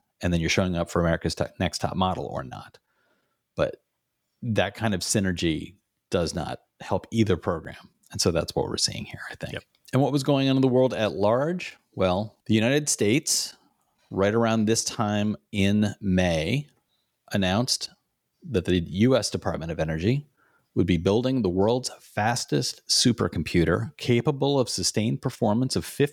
And then you're showing up for America's t- next top model or not. But that kind of synergy does not help either program. And so that's what we're seeing here, I think. Yep. And what was going on in the world at large? Well, the United States, right around this time in May, announced that the US Department of Energy would be building the world's fastest supercomputer capable of sustained performance of